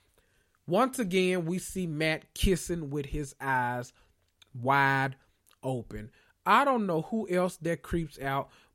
Once again, we see Matt kissing with his eyes wide open. I don't know who else that creeps out,